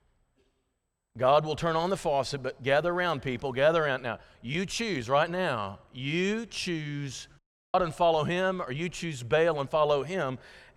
God will turn on the faucet, but gather around people, gather around. Now, you choose right now. You choose God and follow him, or you choose Baal and follow him.